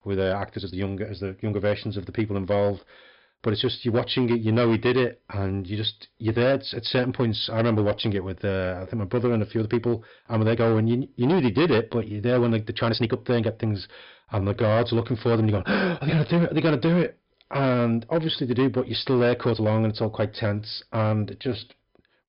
with uh, actors as the younger as the younger versions of the people involved, but it's just you're watching it. You know he did it, and you just you're there it's, at certain points. I remember watching it with uh, I think my brother and a few other people. And we're there going, you, you knew they did it, but you're there when like they, they're trying to sneak up there and get things, and the guards are looking for them. You are going, are they gonna do it? Are they gonna do it? And obviously they do, but you're still there, caught along, and it's all quite tense and just